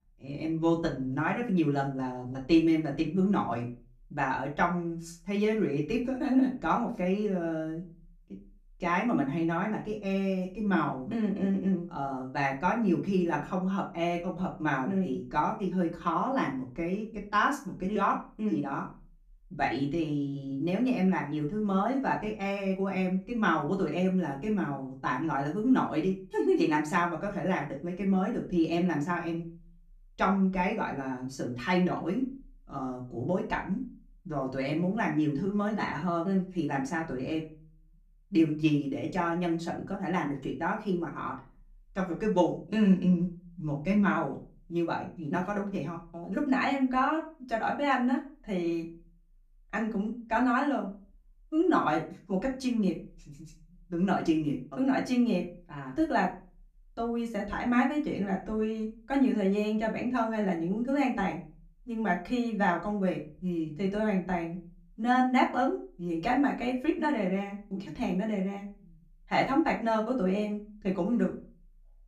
em vô tình nói rất nhiều lần là là tim em là tin hướng nội và ở trong thế giới rủi tiếp đó, có một cái uh, cái trái mà mình hay nói là cái e cái màu ừ, ừ, ừ. Ờ, và có nhiều khi là không hợp e không hợp màu nên thì có khi hơi khó làm một cái cái task một cái job ừ. gì đó vậy thì nếu như em làm nhiều thứ mới và cái e của em, cái màu của tụi em là cái màu tạm gọi là hướng nội đi thì làm sao mà có thể làm được mấy cái mới được thì em làm sao em trong cái gọi là sự thay đổi uh, của bối cảnh rồi tụi em muốn làm nhiều thứ mới lạ hơn thì làm sao tụi em điều gì để cho nhân sự có thể làm được chuyện đó khi mà họ trong một cái vùng bộ... một cái màu như vậy thì nó có đúng vậy không? Lúc nãy em có trao đổi với anh đó thì anh cũng có nói luôn. Hướng nội một cách chuyên nghiệp. Hướng nội chuyên nghiệp. Hướng nội chuyên nghiệp. À. Tức là tôi sẽ thoải mái với chuyện là tôi có nhiều thời gian cho bản thân hay là những thứ an toàn. Nhưng mà khi vào công việc Vì. thì tôi hoàn toàn nên đáp ứng Vì. cái mà cái flip đó đề ra. Của khách hàng đó đề ra. Hệ thống partner của tụi em thì cũng được